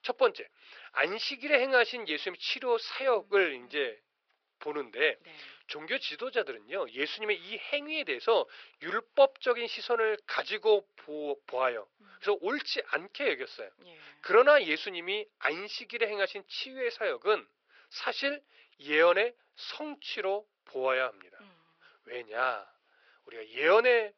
첫 번째 안식일에 행하신 예수님의 치료 사역을 음. 이제 보는데, 네. 종교 지도자들은요, 예수님의 이 행위에 대해서 율법적인 시선을 가지고 음. 보, 보아요. 그래서 옳지 않게 여겼어요. 예. 그러나 예수님이 안식일에 행하신 치유의 사역은 사실 예언의 성취로 보아야 합니다. 음. 왜냐, 우리가 예언의,